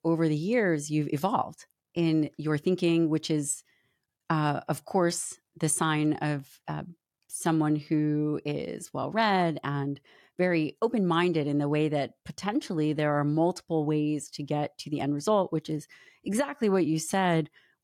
over the years you've evolved in your thinking, which is, uh, of course. The sign of uh, someone who is well read and very open minded in the way that potentially there are multiple ways to get to the end result, which is exactly what you said.